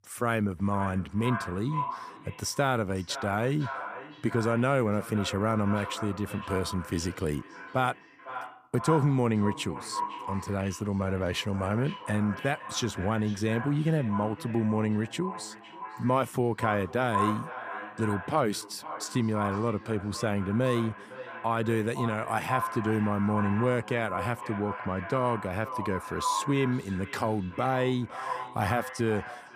frame of mind mentally at the start of each day, because I know when I finish a run, I'm actually a different person physically. But we're talking morning rituals on today's little motivational moment and that's just one example you can have multiple morning rituals my 4k a day little posts stimulate a lot of people saying to me i do that you know i have to do my morning workout i have to walk my dog i have to go for a swim in the cold bay i have to